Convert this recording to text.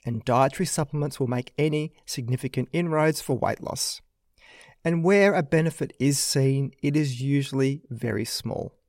and dietary supplements will make any significant inroads for weight loss. And where a benefit is seen, it is usually very small.